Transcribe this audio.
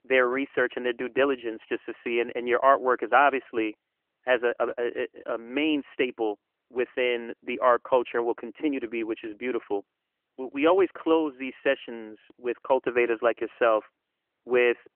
their research and their due diligence just to see. And, and your artwork is obviously has a a, a a main staple within the art culture and will continue to be, which is beautiful. We always close these sessions with cultivators like yourself. With